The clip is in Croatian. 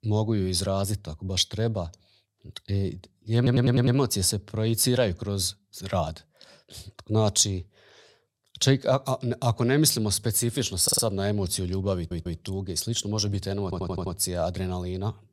mogu ju izraziti ako baš treba. E, emocije se projiciraju kroz rad. znači, ček, a, a, ako ne mislimo specifično sad na emociju ljubavi, tuge i slično, može biti emocija adrenalina,